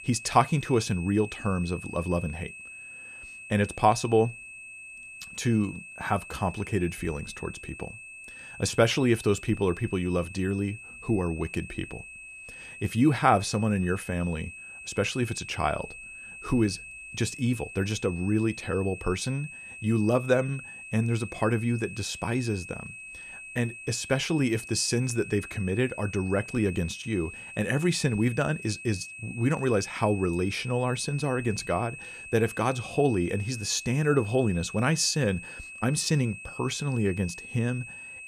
He's talking to us in real terms of, of love and hate. And it's possible to have complicated feelings towards people, especially if those people are people you love dearly who are wicked people if you have someone in your family especially if it's a child who is just evil they're just a really terrible person you love them and there's a part of you that despises them and especially if the sins that they've committed are directly against you and every sin we've done is is we don't realize how relational our sins are against god that if god's holy and he's the standard of holiness when i sin i'm sinning personally against him